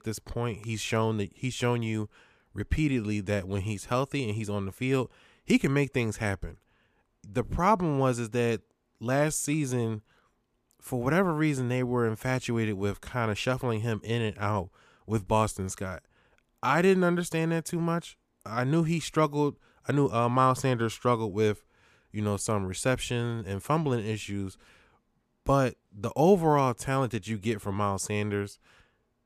this point he's shown that he's shown you repeatedly that when he's healthy and he's on the field, he can make things happen. The problem was is that last season for whatever reason, they were infatuated with kind of shuffling him in and out with Boston Scott. I didn't understand that too much. I knew he struggled. I knew uh, Miles Sanders struggled with, you know, some reception and fumbling issues. But the overall talent that you get from Miles Sanders